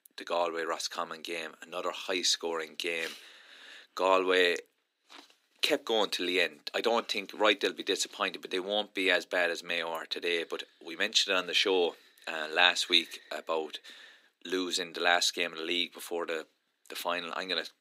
the Galway roscommon game, another high-scoring game. Galway kept going till the end. I don't think right they'll be disappointed, but they won't be as bad as Mayo are today. But we mentioned it on the show uh, last week about losing the last game in the league before the, the final. i'm going